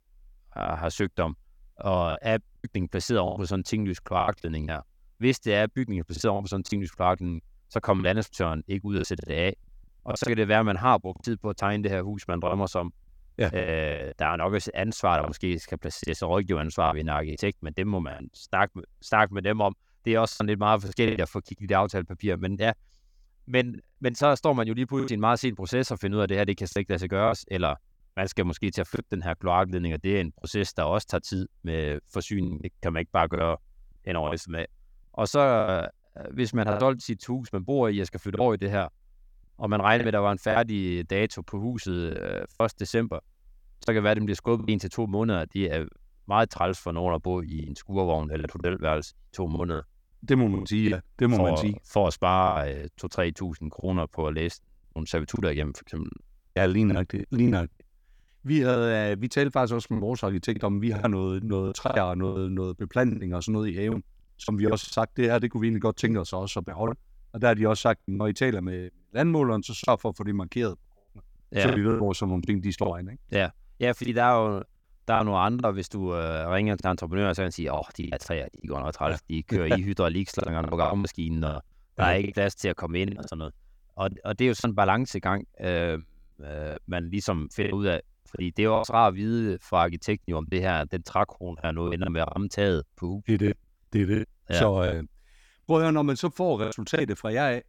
har, har søgt om? Og er bygningen placeret oven på sådan en tinglys kloakledning her? hvis det er, at bygningen er placeret over på sådan en ting, så kommer landingsbetøren ikke ud og sætter det af. Og så kan det være, at man har brugt tid på at tegne det her hus, man drømmer sig om. Ja. Øh, der er nok også et ansvar, der måske skal placeres og et ansvar ved en arkitekt, men det må man snakke med, snakke med, dem om. Det er også sådan lidt meget forskelligt at få kigget i det aftalepapir. Men, ja. men, men, så står man jo lige pludselig i en meget sen proces og finder ud af, at det her det kan slet ikke lade sig gøres, eller man skal måske til at flytte den her kloakledning, og det er en proces, der også tager tid med forsyning. Det kan man ikke bare gøre en år med. Og så, hvis man har solgt sit hus, man bor i, jeg skal flytte over i det her, og man regner med, at der var en færdig dato på huset 1. december, så kan det være, at det bliver skubbet en til to måneder. Det er meget træls for nogen at bo i en skurvogn eller et hotelværelse i to måneder. Det må man sige, ja. Det må for, man sige. For at spare 2-3.000 kroner på at læse nogle servitutter igennem, for eksempel. Ja, lige nok Lige nøjagtigt. Vi, havde, øh, vi talte faktisk også med vores arkitekt om, at vi har noget, noget træer, noget, noget beplantning og sådan noget i haven som vi også har sagt, det er, det kunne vi egentlig godt tænke os også at beholde. Og der har de også sagt, at når I taler med landmåleren, så sørg for at få dem markeret på kortene, så ja. vi ved, hvor sådan nogle ting de står ind. Ikke? Ja. ja, fordi der er jo der er nogle andre, hvis du øh, ringer til entreprenører, så kan man sige, åh, de der træer, de går nok 30, ja. de kører ja. i hydraulikslangeren på gravmaskinen, og der ja. er ikke plads til at komme ind og sådan noget. Og, og det er jo sådan en balancegang, øh, øh, man ligesom finder ud af, fordi det er jo også rart at vide fra arkitekten jo, om det her, den trækron her nu ender med at ramme taget på. Det, er det det, er det. Ja. Så prøv at høre, når man så får resultatet fra jer,